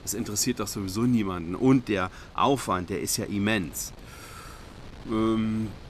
das interessiert doch sowieso niemanden. Und der Aufwand, der ist ja immens. Ähm,